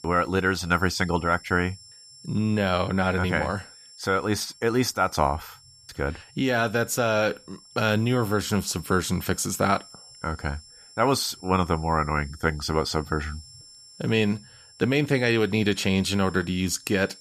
where it litters in every single directory? No, not anymore. Okay. So at least at least that's off. It's good. Yeah, that's a, a newer version of Subversion fixes that. Okay that was one of the more annoying things about subversion i mean the main thing i would need to change in order to use git